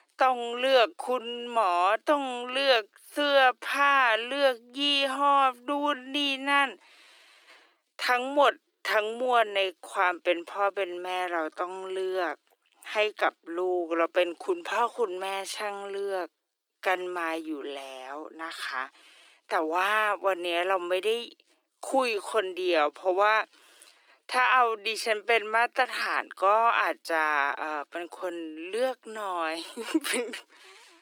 ต้องเลือกคุณหมอต้องเลือกเสื้อผ้าเลือกยี่ห้อดูดนี่นั่นทั้งหมดทั้งมวลในความเป็นพ่อเป็นแม่เราต้องเลือกให้กับลูกเราเป็นคุณพ่อคุณแม่ช่างเลือกกันมาอยู่แล้วนะคะแต่ว่าวันนี้เราไม่ได้คุยคนเดียวเพราะว่าถ้าเอาดีฉันเป็นมาตรฐานก็อาจจะเป็นคนเลือกน้อย